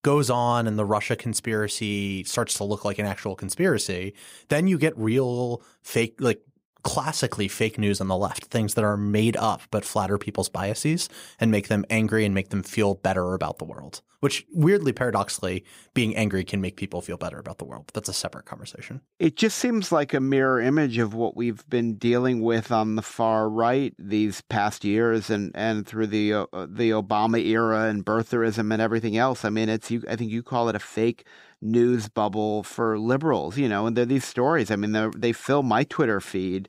goes on and the Russia conspiracy starts to look like an actual conspiracy, then you get real fake like classically fake news on the left, things that are made up but flatter people's biases and make them angry and make them feel better about the world. Which weirdly, paradoxically, being angry can make people feel better about the world. that's a separate conversation. It just seems like a mirror image of what we've been dealing with on the far right these past years and, and through the, uh, the Obama era and birtherism and everything else. I mean, it's you, I think you call it a fake news bubble for liberals, you know and they're these stories. I mean, they fill my Twitter feed